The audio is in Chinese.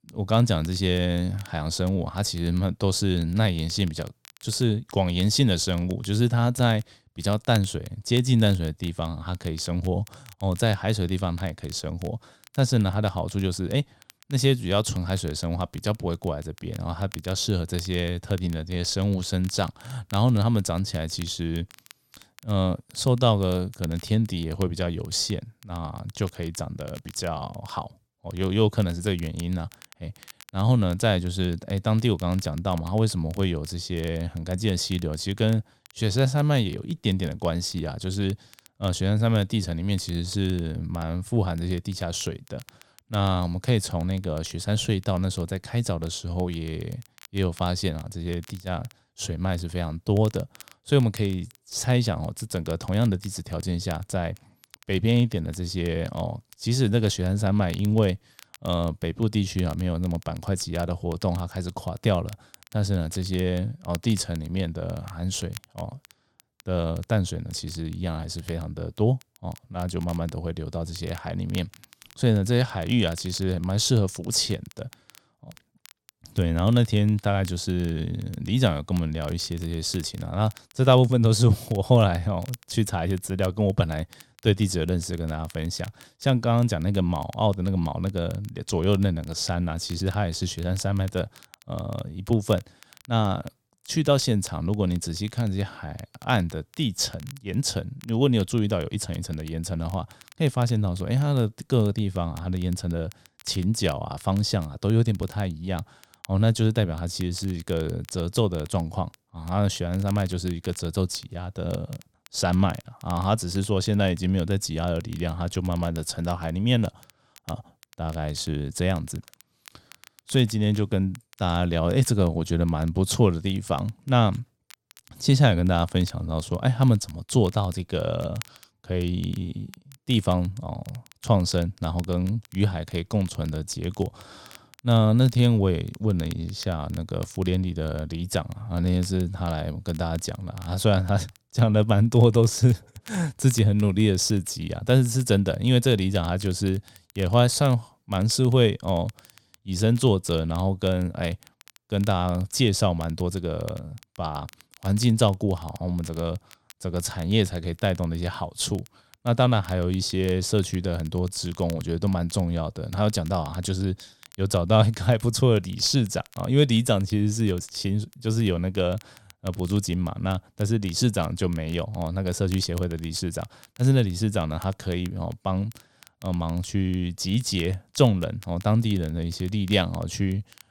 我刚刚讲这些海洋生物，它其实嘛都是耐盐性比较，就是广盐性的生物，就是它在比较淡水、接近淡水的地方，它可以生活；哦，在海水的地方，它也可以生活。但是呢，它的好处就是，哎、欸，那些比较纯海水的生物它比较不会过来这边，然后它比较适合这些特定的这些生物生长。然后呢，它们长起来其实，呃，受到的可能天敌也会比较有限，那就可以长得比较好。哦，有有可能是这个原因呢、啊。然后呢，再就是，诶、欸，当地我刚刚讲到嘛，它为什么会有这些很干净的溪流？其实跟雪山山脉也有一点点的关系啊。就是，呃，雪山山脉的地层里面其实是蛮富含这些地下水的。那我们可以从那个雪山隧道那时候在开凿的时候也也有发现啊，这些地下水脉是非常多的。所以我们可以猜想哦，这整个同样的地质条件下，在北边一点的这些哦，即使那个雪山山脉因为呃，北部地区啊，没有那么板块挤压的活动，它开始垮掉了。但是呢，这些哦地层里面的含水哦的淡水呢，其实一样还是非常的多哦，那就慢慢都会流到这些海里面。所以呢，这些海域啊，其实蛮适合浮潜的哦。对，然后那天大概就是李长有跟我们聊一些这些事情啊，那这大部分都是我后来哦去查一些资料，跟我本来。对地址的认识跟大家分享，像刚刚讲那个毛奥的那个毛，那个左右的那两个山呐、啊，其实它也是雪山山脉的呃一部分。那去到现场，如果你仔细看这些海岸的地层、岩层，如果你有注意到有一层一层的岩层的话，可以发现到说，哎，它的各个地方啊，它的岩层的倾角啊、方向啊，都有点不太一样哦，那就是代表它其实是一个褶皱的状况啊，它的雪山山脉就是一个褶皱挤压的。山脉啊，他只是说现在已经没有在挤压的力量，它就慢慢的沉到海里面了，啊，大概是这样子。所以今天就跟大家聊，诶，这个我觉得蛮不错的地方。那接下来跟大家分享到说，诶，他们怎么做到这个可以地方哦，创生，然后跟与海可以共存的结果。那那天我也问了一下那个福联里的里长啊，那天是他来跟大家讲的啊，虽然他。讲的蛮多都是自己很努力的事迹啊，但是是真的，因为这个理事长他就是也会算蛮是会哦以身作则，然后跟哎跟大家介绍蛮多这个把环境照顾好，我们整个整个产业才可以带动的一些好处。那当然还有一些社区的很多职工，我觉得都蛮重要的。他有讲到啊，他就是有找到一个还不错的理事长啊，因为理长其实是有情就是有那个。呃，补助金嘛，那但是理事长就没有哦。那个社区协会的理事长，但是那理事长呢，他可以哦帮呃忙去集结众人哦，当地人的一些力量哦，去